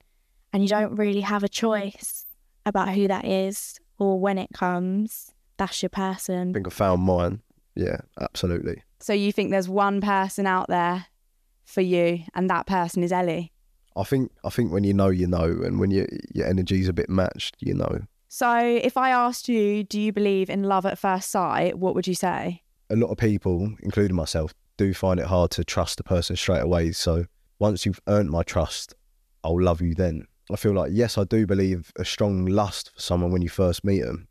and you don't really have a choice about who that is or when it comes that's your person. i think i found mine yeah absolutely so you think there's one person out there for you and that person is ellie i think i think when you know you know and when you, your energy's a bit matched you know so if i asked you do you believe in love at first sight what would you say. a lot of people including myself do find it hard to trust a person straight away so once you've earned my trust i'll love you then i feel like yes i do believe a strong lust for someone when you first meet them